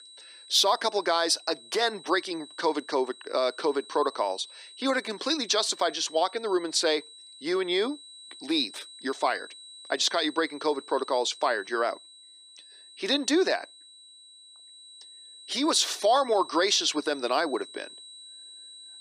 Saw a couple of guys again breaking COVID COVID uh, COVID protocols. He would have completely justified just walk in the room and say, "You and you, leave. You're fired. I just caught you breaking COVID protocols. Fired. You're out." He didn't do that. He was far more gracious with them than I would have been,